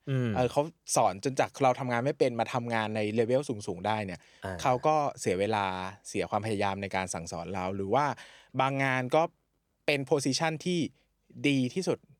,เ,าเขาสอนจนจากเราทํางานไม่เป็นมาทํางานในเลเวลสูงๆได้เนี่ยเขาก็เสียเวลาเสียความพยายามในการสั่งสอนเราหรือว่าบางงานก็เป็นโพซิชันที่ดีที่สุด